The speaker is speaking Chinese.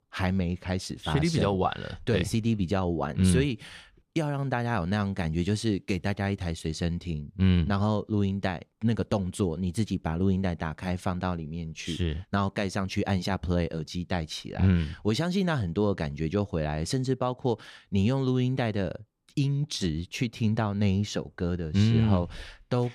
还没开始发，CD 比较晚了，对，CD 比较晚，所以、嗯。要让大家有那种感觉，就是给大家一台随身听，嗯，然后录音带那个动作，你自己把录音带打开，放到里面去，然后盖上去，按下 play，耳机带起来、嗯，我相信那很多的感觉就回来，甚至包括你用录音带的音质去听到那一首歌的时候。嗯都